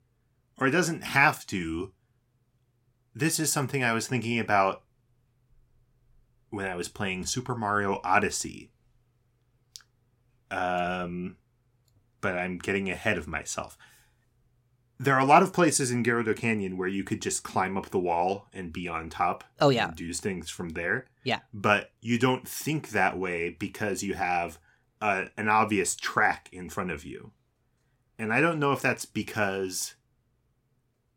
or it doesn't have to. This is something I was thinking about when I was playing Super Mario Odyssey. Um. But I'm getting ahead of myself. There are a lot of places in Gerudo Canyon where you could just climb up the wall and be on top. Oh, yeah. And do things from there. Yeah. But you don't think that way because you have uh, an obvious track in front of you. And I don't know if that's because